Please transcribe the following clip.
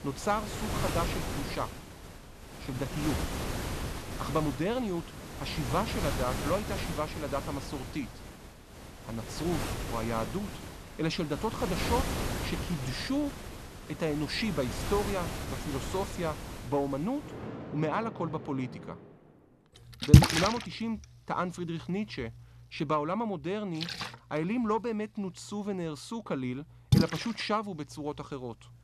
נוצר סוג חדש של קדושה, של דתיות. אך במודרניות השיבה של הדת לא הייתה שיבה של הדת המסורתית, הנצרות או היהדות, אלא של דתות חדשות שקידשו את האנושי בהיסטוריה, בפילוסופיה, באומנות ומעל הכל בפוליטיקה. ב-1890 טען פרידריך ניטשה שבעולם המודרני האלים לא באמת נוצו ונהרסו כליל, אלא פשוט שבו בצורות אחרות.